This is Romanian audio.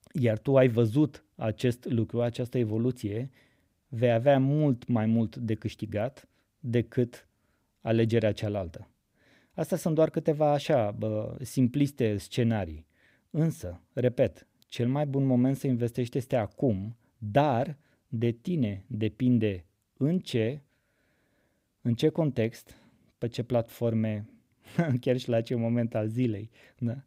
iar tu ai văzut acest lucru, această evoluție vei avea mult mai mult de câștigat decât alegerea cealaltă. Astea sunt doar câteva așa bă, simpliste scenarii. Însă, repet, cel mai bun moment să investești este acum, dar de tine depinde în ce, în ce context, pe ce platforme, chiar și la ce moment al zilei. Da?